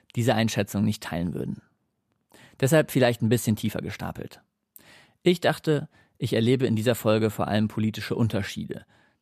diese Einschätzung nicht teilen würden. Deshalb vielleicht ein bisschen tiefer gestapelt. Ich dachte, ich erlebe in dieser Folge vor allem politische Unterschiede.